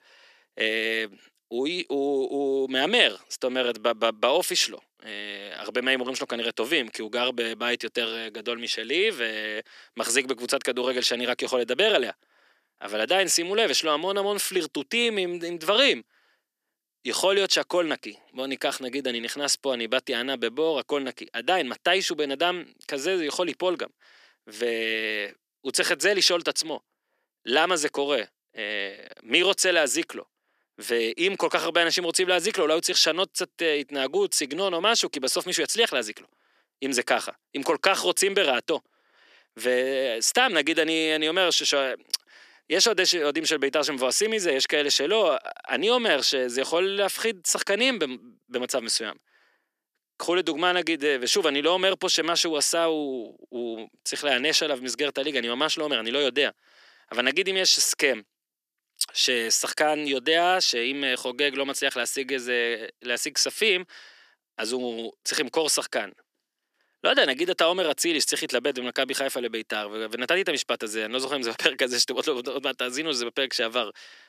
הוא, הוא, הוא, הוא מהמר, זאת אומרת, ב, ב, באופי שלו. הרבה מהי מורים שלו כנראה טובים, כי הוא גר בבית יותר גדול משלי, ומחזיק בקבוצת כדורגל שאני רק יכול לדבר עליה. אבל עדיין, שימו לב, יש לו המון המון פלירטוטים עם, עם דברים. יכול להיות שהכל נקי. בואו ניקח, נגיד, אני נכנס פה, אני באתי ענה בבור, הכל נקי. עדיין, מתישהו בן אדם כזה, זה יכול ליפול גם. והוא צריך את זה לשאול את עצמו, למה זה קורה? מי רוצה להזיק לו? ואם כל כך הרבה אנשים רוצים להזיק לו, אולי הוא צריך לשנות קצת התנהגות, סגנון או משהו, כי בסוף מישהו יצליח להזיק לו, אם זה ככה, אם כל כך רוצים ברעתו. וסתם, נגיד, אני, אני אומר, ש... ש... יש עוד אוהדים ש... של בית"ר שמבואסים מזה, יש כאלה שלא, אני אומר שזה יכול להפחיד שחקנים במצב מסוים. קחו לדוגמה נגיד, ושוב, אני לא אומר פה שמה שהוא עשה הוא, הוא צריך להיענש עליו במסגרת הליגה, אני ממש לא אומר, אני לא יודע. אבל נגיד אם יש הסכם ששחקן יודע שאם חוגג לא מצליח להשיג, להשיג איזה, להשיג כספים, אז הוא צריך למכור שחקן. לא יודע, נגיד אתה עומר אצילי שצריך להתלבט במכבי חיפה לביתר, ונתתי את המשפט הזה, אני לא זוכר אם זה בפרק הזה, שאתם עוד מעט לא, תאזינו, זה בפרק שעבר.